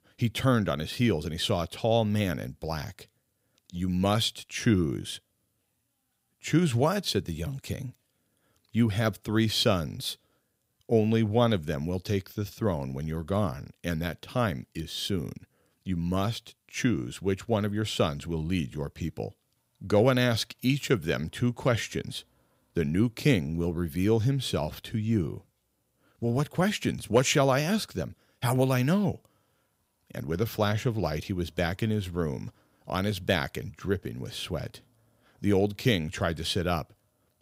He turned on his heels and he saw a tall man in black. You must choose. Choose what, said the young king? You have three sons. Only one of them will take the throne when you're gone, and that time is soon. You must choose which one of your sons will lead your people go and ask each of them two questions the new king will reveal himself to you well what questions what shall i ask them how will i know and with a flash of light he was back in his room on his back and dripping with sweat the old king tried to sit up